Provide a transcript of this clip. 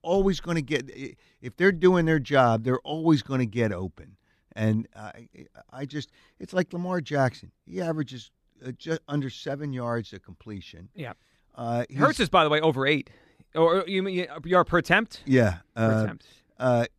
always going to get if they're doing their job. They're always going to get open. And I, uh, I just it's like Lamar Jackson. He averages just under seven yards of completion. Yeah, Hurts uh, his... is by the way over eight. Or oh, you mean your per attempt? Yeah. Per uh, attempt.